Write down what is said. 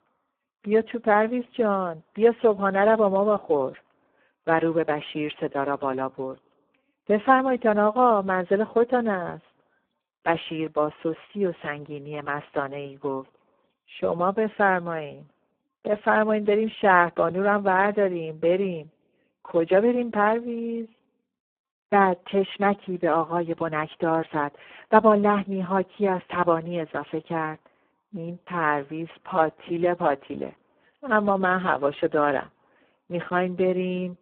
بیا تو پرویز جان بیا صبحانه را با ما بخور و رو به بشیر صدا را بالا برد بفرماییتان آقا منزل خودتان است بشیر با سستی و سنگینی مستانه ای گفت شما بفرمایین بفرمایین بریم شهر بانو رو هم ورداریم بریم کجا بریم پرویز؟ بعد چشمکی به آقای بنکدار زد و با لحنی هاکی از تبانی اضافه کرد این پرویز پاتیله پاتیله اما من هواشو دارم میخوایم بریم